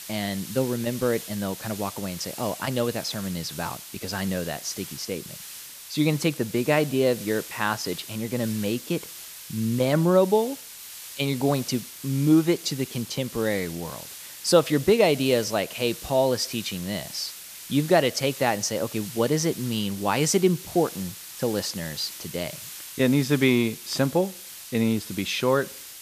and they'll remember it and they'll kind of walk away and say, Oh, I know what that sermon is about because I know that sticky statement. So, you're going to take the big idea of your passage and you're going to make it memorable and you're going to move it to the contemporary world. So, if your big idea is like, Hey, Paul is teaching this, you've got to take that and say, Okay, what does it mean? Why is it important? To listeners today, it needs to be simple. It needs to be short.